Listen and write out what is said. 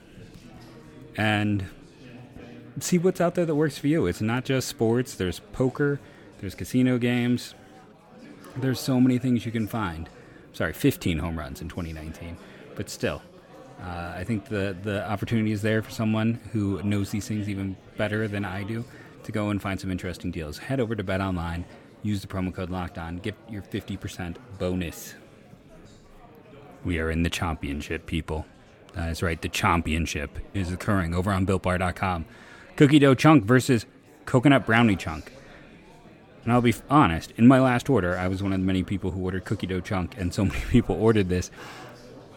and see what's out there that works for you. It's not just sports, there's poker, there's casino games, there's so many things you can find. Sorry, 15 home runs in 2019, but still. Uh, I think the, the opportunity is there for someone who knows these things even better than I do to go and find some interesting deals. Head over to Bed Online, use the promo code locked on, get your fifty percent bonus. We are in the championship, people. That is right, the championship is occurring over on BiltBar.com. Cookie dough chunk versus coconut brownie chunk. And I'll be honest, in my last order, I was one of the many people who ordered cookie dough chunk and so many people ordered this